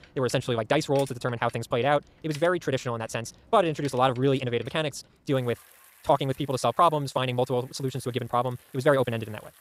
there were essentially like dice rolls that determine how things played out it was very traditional in that sense but it introduced a lot of really innovative mechanics dealing with talking with people to solve problems finding multiple solutions to a given problem it was very open-ended in that way